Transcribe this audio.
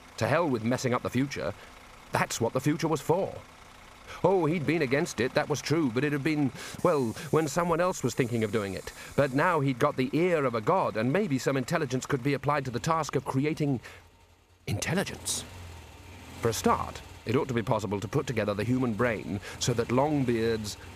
to hell with messing up the future. That's what the future was for. Oh, he'd been against it, that was true, but it had been, well, when someone else was thinking of doing it. But now he'd got the ear of a god, and maybe some intelligence could be applied to the task of creating. intelligence. For a start, it ought to be possible to put together the human brain so that long beards